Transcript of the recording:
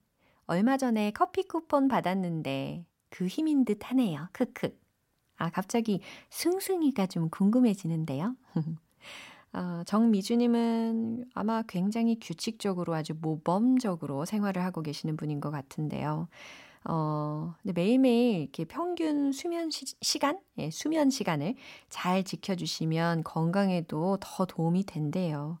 얼마 전에 커피 쿠폰 받았는데 그 힘인 듯 하네요. 크크. 아 갑자기 승승이가 좀 궁금해지는데요. 어, 정미주님은 아마 굉장히 규칙적으로 아주 모범적으로 생활을 하고 계시는 분인 것 같은데요. 어, 근데 매일매일 이렇게 평균 수면 시, 시간 예, 수면 시간을 잘 지켜 주시면 건강에도 더 도움이 된대요.